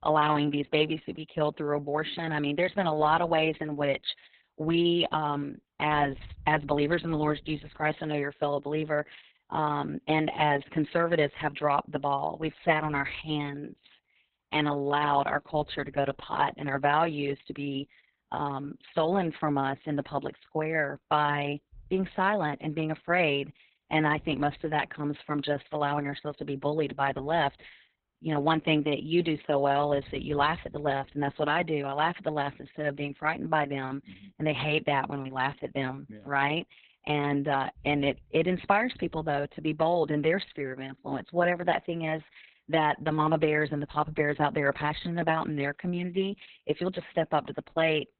allowing these babies to be killed through abortion i mean there's been a lot of ways in which we um, as as believers in the lord jesus christ i know you're a fellow believer um, and as conservatives have dropped the ball we've sat on our hands and allowed our culture to go to pot and our values to be um, stolen from us in the public square by being silent and being afraid and i think most of that comes from just allowing ourselves to be bullied by the left you know, one thing that you do so well is that you laugh at the left, and that's what I do. I laugh at the left instead of being frightened by them, mm-hmm. and they hate that when we laugh at them, yeah. right? And uh, and it it inspires people though to be bold in their sphere of influence, whatever that thing is that the mama bears and the papa bears out there are passionate about in their community. If you'll just step up to the plate